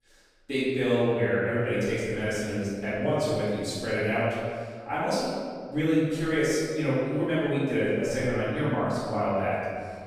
big bill where everybody takes their medicine at once or whether you spread it out i'm also really curious you know you remember we did a, a segment on earmarks a while back